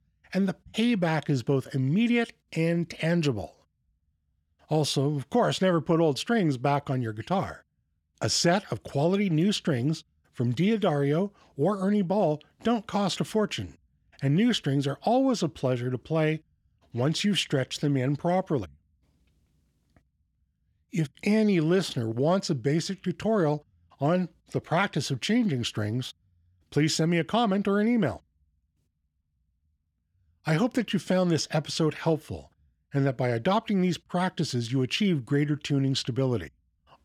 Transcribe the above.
and the payback is both immediate and tangible. Also, of course, never put old strings back on your guitar. A set of quality new strings from Diodario or Ernie Ball don't cost a fortune, and new strings are always a pleasure to play once you've stretched them in properly. If any listener wants a basic tutorial on the practice of changing strings, please send me a comment or an email. I hope that you found this episode helpful. And that by adopting these practices, you achieve greater tuning stability.